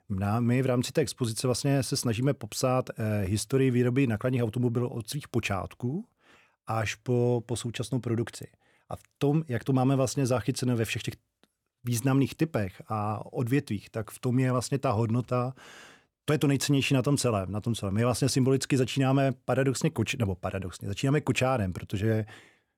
Na, my v rámci té expozice vlastně se snažíme popsat eh, historii výroby nakladních automobilů od svých počátků až po, po současnou produkci. A v tom, jak to máme vlastně zachycené ve všech těch významných typech a odvětvích, tak v tom je vlastně ta hodnota, to je to nejcennější na tom celém. Na tom celém. My vlastně symbolicky začínáme paradoxně, koč, nebo paradoxně, začínáme kočárem, protože